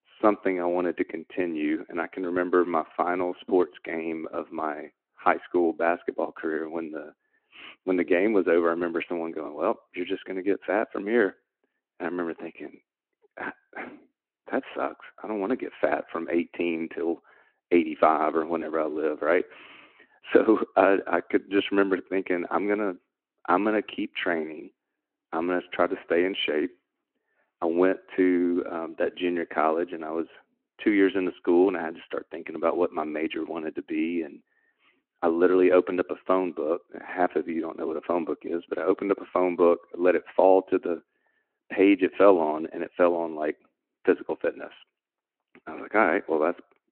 something i wanted to continue and i can remember my final sports game of my high school basketball career when the when the game was over i remember someone going well you're just going to get fat from here and i remember thinking that sucks. I don't want to get fat from 18 till 85 or whenever I live. Right, so I, I could just remember thinking, I'm gonna, I'm gonna keep training. I'm gonna try to stay in shape. I went to um, that junior college and I was two years into school and I had to start thinking about what my major wanted to be. And I literally opened up a phone book. Half of you don't know what a phone book is, but I opened up a phone book, let it fall to the page it fell on, and it fell on like physical fitness. I was like, "All right, well that's